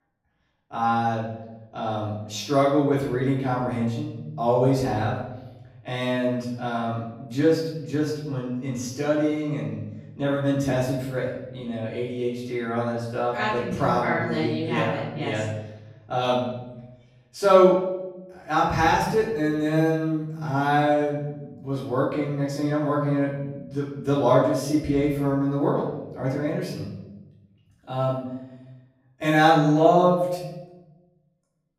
i um, struggle with reading comprehension always have, and um, just just when in studying and never been tested for you know ADHD or all that stuff. I but can probably, confirm that you yeah, have it. Yes. Yeah. Um, so. I passed it, and then I was working next thing you know I'm working at the the largest c p a firm in the world arthur anderson um and i loved